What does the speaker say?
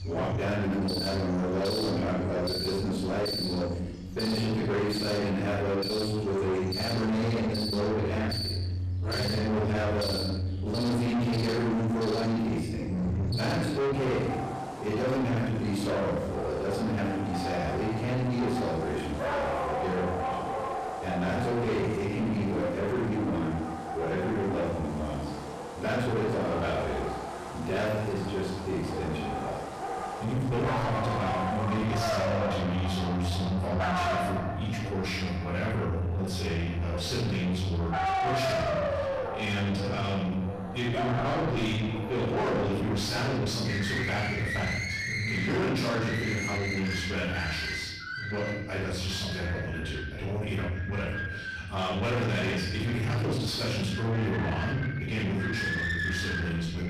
walk mm-hmm. down and then we'll have a merlot and talk about their business life and we'll finish at the gravesite and have a toast with a cabernet and then lower the casket right. and then we'll have a limousine take everyone for a wine tasting mm-hmm. that's okay it doesn't have to be sorrowful it doesn't have to be sad it can be a celebration of life like eric mentioned and that's okay it can be whatever you want whatever your loved one wants that's what it's all about is death is just the extension of life and you've both talked about you know maybe assigning duties or someone volunteer for each portion of whatever let's say uh, siblings or or children and um it, it would probably feel horrible if you were saddled with something sort of after the fact mm-hmm. okay, you're in charge of figuring out how we're going to spread ashes well I, that's just something i don't want to do i don't want you know whatever uh whatever that is if you can have those discussions earlier on again with your children with your siblings with